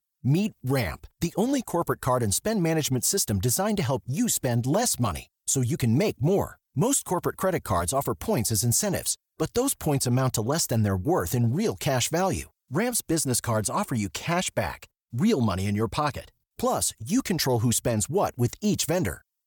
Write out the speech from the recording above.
meet ramp the only corporate card and spend management system designed to help you spend less money so you can make more most corporate credit cards offer points as incentives but those points amount to less than their worth in real cash value ramp's business cards offer you cash back real money in your pocket plus you control who spends what with each vendor